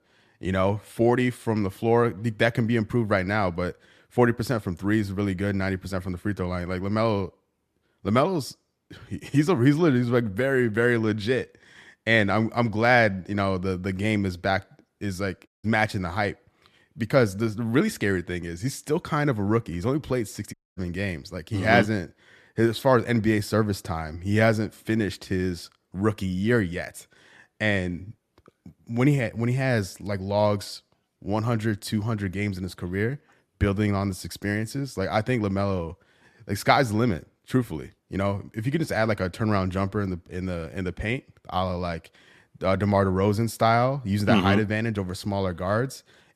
You know, forty from the floor that can be improved right now, but forty percent from three is really good. Ninety percent from the free throw line, like Lamelo. LaMelo's he's a he's, he's like very very legit and I'm, I'm glad you know the the game is back is like is matching the hype because the really scary thing is he's still kind of a rookie he's only played 67 games like he mm-hmm. hasn't as far as NBA service time he hasn't finished his rookie year yet and when he had when he has like logs 100 200 games in his career building on his experiences like I think LaMelo like sky's the limit truthfully you know if you could just add like a turnaround jumper in the in the in the paint a la like demar Derozan style using that mm-hmm. height advantage over smaller guards